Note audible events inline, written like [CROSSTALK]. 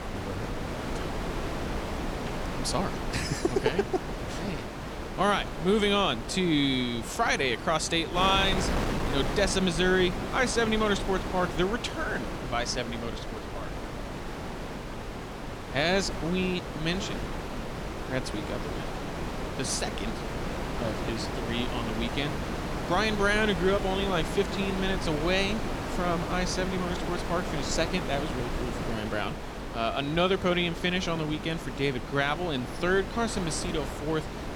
I've never heard of them. I'm sorry. Okay. [LAUGHS] Man. All right. Moving on to Friday across state lines. You know Dessa, Missouri. I-70 Motorsports Park. The return of I-70 Motorsports Park. As we mentioned, Brad Sweet got the win. The second of his three on the weekend. Brian Brown, who grew up only like 15 minutes away. From I-70 Motorsports Park, finished second. That was really cool for Brian Brown. Uh, another podium finish on the weekend for David Gravel in third, Carson Macedo fourth,